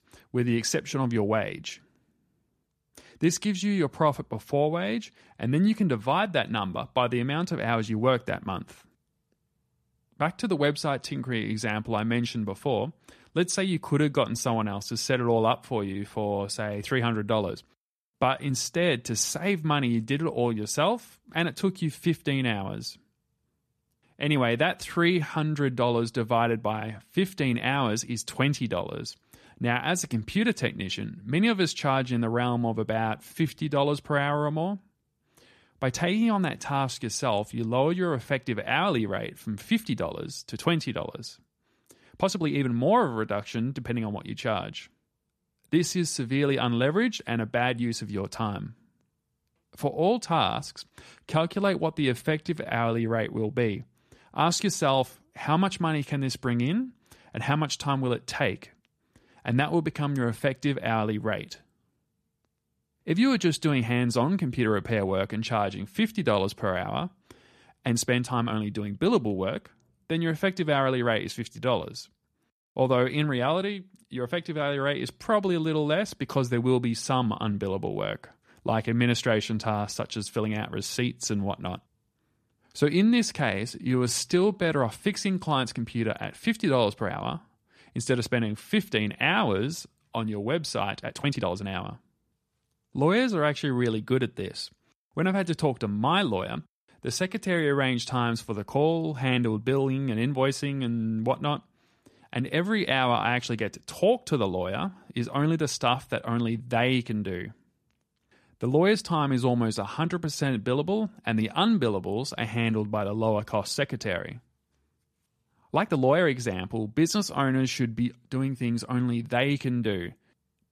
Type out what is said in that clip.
with the exception of your wage this gives you your profit before wage and then you can divide that number by the amount of hours you worked that month back to the website tinkering example i mentioned before let's say you could have gotten someone else to set it all up for you for say $300 but instead to save money you did it all yourself and it took you 15 hours Anyway, that $300 divided by 15 hours is $20. Now, as a computer technician, many of us charge in the realm of about $50 per hour or more. By taking on that task yourself, you lower your effective hourly rate from $50 to $20, possibly even more of a reduction depending on what you charge. This is severely unleveraged and a bad use of your time. For all tasks, calculate what the effective hourly rate will be ask yourself how much money can this bring in and how much time will it take and that will become your effective hourly rate if you are just doing hands-on computer repair work and charging $50 per hour and spend time only doing billable work then your effective hourly rate is $50 although in reality your effective hourly rate is probably a little less because there will be some unbillable work like administration tasks such as filling out receipts and whatnot so, in this case, you are still better off fixing clients' computer at $50 per hour instead of spending 15 hours on your website at $20 an hour. Lawyers are actually really good at this. When I've had to talk to my lawyer, the secretary arranged times for the call, handled billing and invoicing and whatnot. And every hour I actually get to talk to the lawyer is only the stuff that only they can do. The lawyer's time is almost 100% billable and the unbillables are handled by the lower cost secretary. Like the lawyer example, business owners should be doing things only they can do.